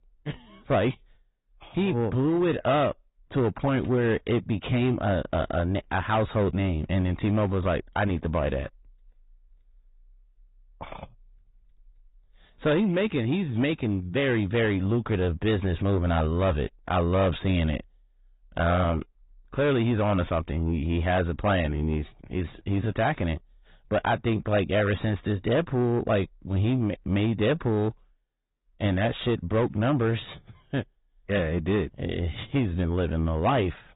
like he oh, blew man. it up to a point where it became a, a, a, a household name and then t-mobile was like i need to buy that So he's making he's making very, very lucrative business move and I love it. I love seeing it. Um clearly he's on to something. He, he has a plan and he's he's he's attacking it. But I think like ever since this Deadpool, like when he m- made Deadpool and that shit broke numbers. yeah, it did. He's been living the life.